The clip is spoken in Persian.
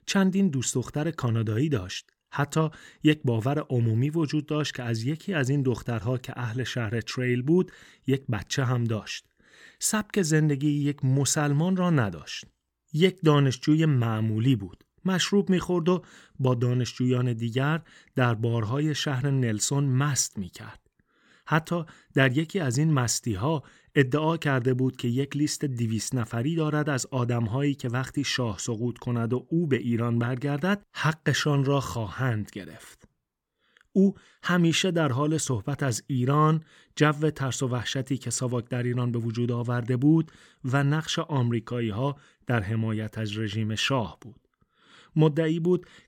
چندین دوست دختر کانادایی داشت حتی یک باور عمومی وجود داشت که از یکی از این دخترها که اهل شهر تریل بود یک بچه هم داشت. سبک زندگی یک مسلمان را نداشت. یک دانشجوی معمولی بود. مشروب میخورد و با دانشجویان دیگر در بارهای شهر نلسون مست میکرد. حتی در یکی از این مستی ها ادعا کرده بود که یک لیست دیویس نفری دارد از آدمهایی که وقتی شاه سقوط کند و او به ایران برگردد حقشان را خواهند گرفت. او همیشه در حال صحبت از ایران، جو ترس و وحشتی که ساواک در ایران به وجود آورده بود و نقش آمریکایی ها در حمایت از رژیم شاه بود. مدعی بود